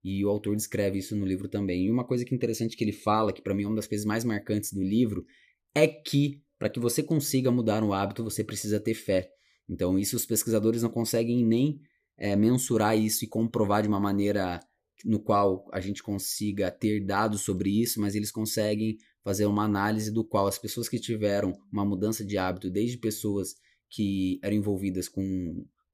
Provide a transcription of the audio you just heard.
E o autor descreve isso no livro também. E uma coisa que é interessante que ele fala, que para mim é uma das coisas mais marcantes do livro, é que para que você consiga mudar um hábito, você precisa ter fé. Então, isso os pesquisadores não conseguem nem é, mensurar isso e comprovar de uma maneira no qual a gente consiga ter dados sobre isso, mas eles conseguem fazer uma análise do qual as pessoas que tiveram uma mudança de hábito, desde pessoas que eram envolvidas com,